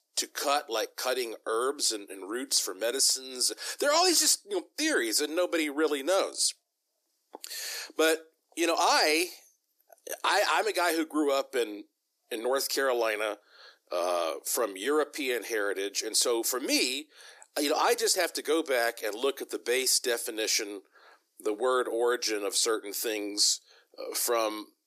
to cut like cutting herbs and, and roots for medicines they're all these just you know theories and nobody really knows but you know, I, I I'm a guy who grew up in in North Carolina uh, from European heritage, and so for me, you know, I just have to go back and look at the base definition, the word origin of certain things uh, from